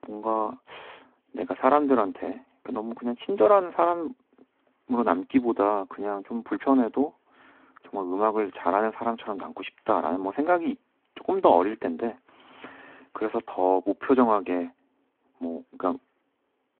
뭔가 내가 사람들한테 너무 그냥 친절한 사람으로 남기보다 그냥 좀 불편해도 정말 음악을 잘하는 사람처럼 남고 싶다라는 뭐 생각이 조금 더 어릴 텐데 그래서 더 무표정하게 뭐 그니까 그냥,